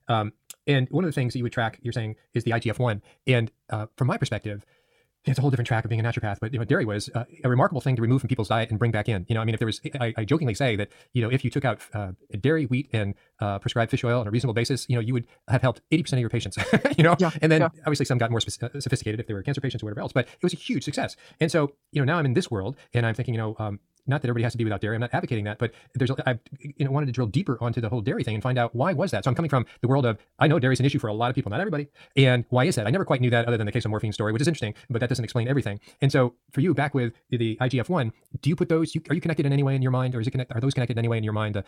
and one of the things that you would track, you're saying, is the IGF 1. And uh, from my perspective it's a whole different track of being a naturopath but you know dairy was uh, a remarkable thing to remove from people's diet and bring back in you know I mean if there was I, I jokingly say that you know if you took out uh, dairy wheat and uh, prescribed fish oil on a reasonable basis you know you would, have helped 80% of your patients, you know? Yeah. And then yeah. obviously some got more sp- uh, sophisticated if they were cancer patients or whatever else, but it was a huge success. And so, you know, now I'm in this world and I'm thinking, you know, um, not that everybody has to be without dairy. I'm not advocating that, but there's a, I, you know, wanted to drill deeper onto the whole dairy thing and find out why was that? So I'm coming from the world of, I know dairy is an issue for a lot of people, not everybody. And why is that? I never quite knew that, other than the case of morphine story, which is interesting, but that doesn't explain everything. And so, for you, back with the IGF one, do you put those? You are you connected in any way in your mind, or is it connect? Are those connected in any way in your mind? Uh,